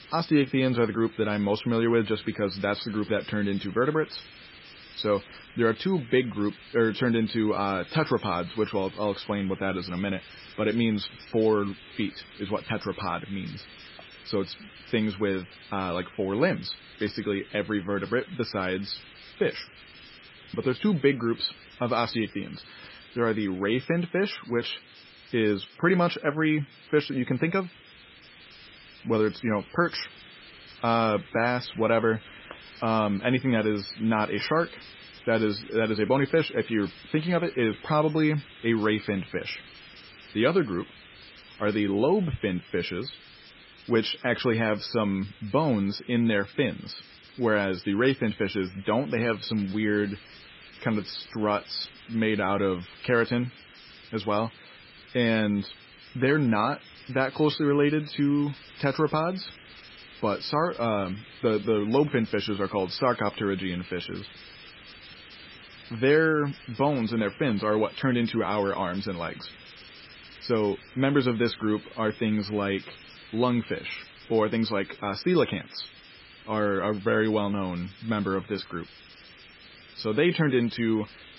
Osteichthians are the group that I'm most familiar with, just because that's the group that turned into vertebrates. So there are two big group, or turned into uh, tetrapods, which I'll, I'll explain what that is in a minute. But it means four feet is what tetrapod means. So it's things with uh, like four limbs. Basically, every vertebrate besides fish. But there's two big groups of osteichthians. There are the ray-finned fish, which is pretty much every fish that you can think of. Whether it's you know perch, uh, bass, whatever, um, anything that is not a shark, that is that is a bony fish. If you're thinking of it, it is probably a ray finned fish. The other group are the lobe finned fishes, which actually have some bones in their fins, whereas the ray finned fishes don't. They have some weird kind of struts made out of keratin as well, and they're not that closely related to. Tetrapods, but sar- uh, the, the lobe fin fishes are called Sarcopterygian fishes. Their bones and their fins are what turned into our arms and legs. So, members of this group are things like lungfish, or things like uh, coelacanths are a very well known member of this group. So, they turned into